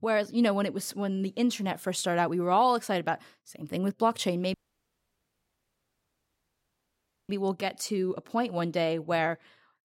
whereas you know when it was when the internet first started out, we were all excited about. Same thing with blockchain. Maybe we'll get to a point one day where